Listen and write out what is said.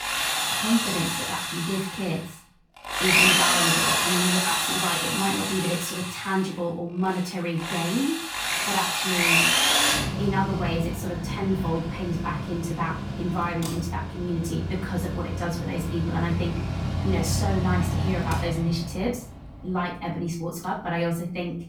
confidence that that can give kids is invaluable. And you're absolutely right. It might not be that it's sort of tangible or monetary gain, but actually, in other ways, it sort of tenfold pays back into that environment, into that community because of what it does for those people. And I think you know it's so nice to hear about those initiatives like ebony sports club but i also think